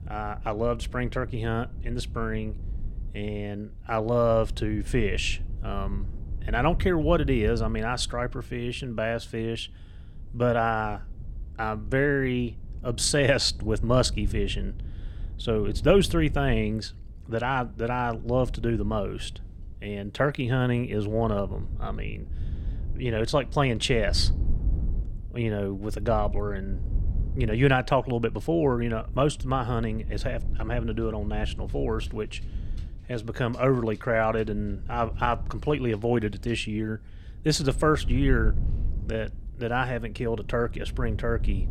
uh, I love spring turkey hunt in the spring and I love to fish. Um, and I don't care what it is. I mean, I striper fish and bass fish, but I, I'm very obsessed with musky fishing. So it's those three things that I, that I love to do the most. And turkey hunting is one of them. I mean, you know, it's like playing chess, you know, with a gobbler. And you know, you and I talked a little bit before. You know, most of my hunting is have I'm having to do it on national forest, which has become overly crowded. And I have completely avoided it this year. This is the first year that that I haven't killed a turkey, a spring turkey,